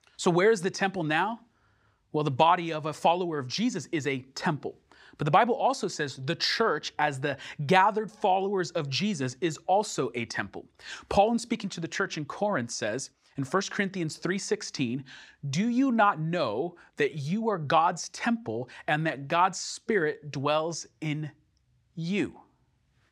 So, where is the temple now? Well, the body of a follower of Jesus is a temple but the bible also says the church as the gathered followers of jesus is also a temple paul in speaking to the church in corinth says in 1 corinthians 3.16 do you not know that you are god's temple and that god's spirit dwells in you